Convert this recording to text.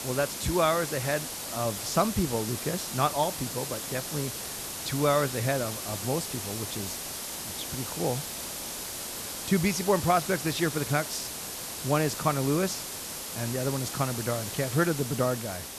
Well, that's two hours ahead of some people, Lucas. Not all people, but definitely two hours ahead of of most people, which is which is pretty cool. Two BC Born prospects this year for the Canucks. One is Connor Lewis, and the other one is Connor Berdard. Okay, I've heard of the Berdard guy.